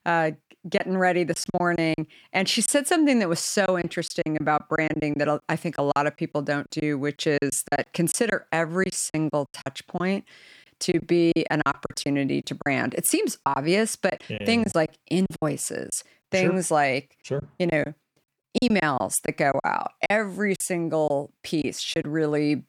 getting ready this morning. And she said something that was so interesting about branding that I think a lot of people don't do, which is that consider every single touch point to be an opportunity to brand. It seems obvious, but yeah. things like invoices, things sure. like, sure. you know, emails that go out every single piece should really